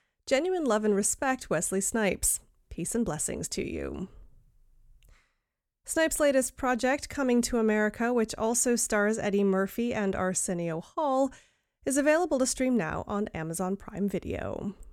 Genuine love and respect, Wesley Snipes. Peace and blessings to you. Snipes' latest project, Coming to America, which also stars Eddie Murphy and Arsenio Hall, is available to stream now on Amazon Prime Video.